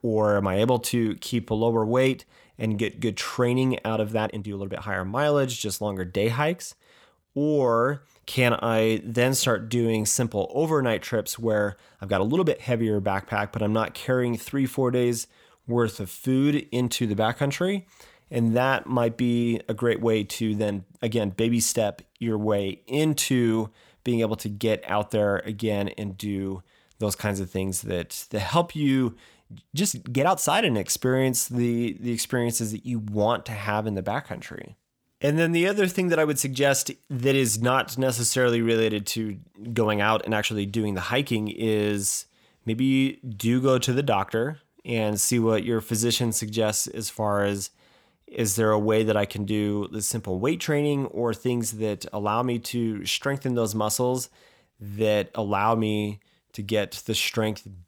or am I able to keep a lower weight and get good training out of that and do a little bit higher mileage, just longer day hikes? Or can I then start doing simple overnight trips where I've got a little bit heavier backpack, but I'm not carrying three, four days worth of food into the backcountry? And that might be a great way to then, again, baby step your way into being able to get out there again and do those kinds of things that, that help you just get outside and experience the the experiences that you want to have in the backcountry. And then the other thing that I would suggest that is not necessarily related to going out and actually doing the hiking is maybe do go to the doctor and see what your physician suggests as far as is there a way that I can do the simple weight training or things that allow me to strengthen those muscles that allow me to get the strength